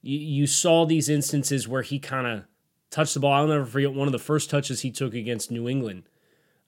you, you saw these instances where he kind of touched the ball. I'll never forget one of the first touches he took against New England uh,